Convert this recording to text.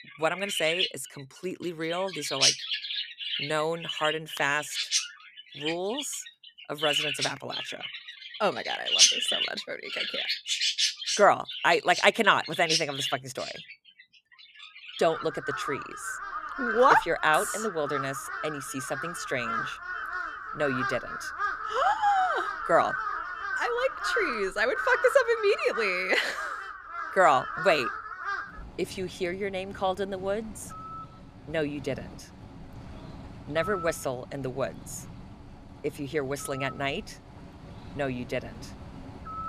what I'm going to say is completely real. These are like known hard and fast rules of residents of Appalachia. Oh my god, I love this so much, Monique. I can't. Girl, I like I cannot with anything of this fucking story. Don't look at the trees. What? If you're out in the wilderness and you see something strange, no you didn't. Girl, I like trees. I would fuck this up immediately. Girl, wait. If you hear your name called in the woods, no, you didn't. Never whistle in the woods. If you hear whistling at night, no, you didn't.